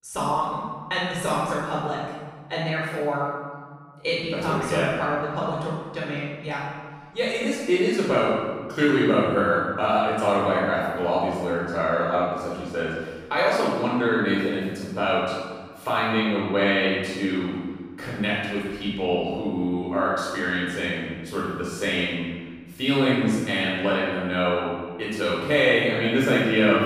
song, and the songs are public, and therefore it becomes sort get. of part of the public do- domain. Yeah. Yeah, it is, it is about clearly about her. Uh, it's autobiographical. All these lyrics are, a lot of the stuff she says. I also wonder, Nathan, if it's about finding a way to connect with people who are experiencing sort of the same feelings and letting them know it's okay. I mean this idea of,